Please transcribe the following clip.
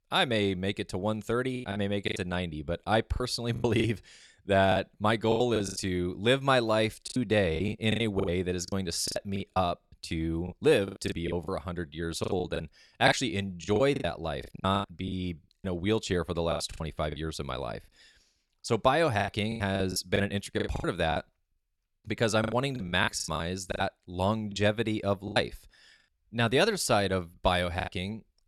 i may make it to 130 i may make it to 90 but i personally believe that my goal is to live my life today in a way that is going to set me up to live to be over 100 years old and actually enjoy that life, not be in a wheelchair for the last 25 years of my life. So, biohacking has been an intricate part of that because I'm wanting to maximize that longevity of life. Now, the other side of biohacking.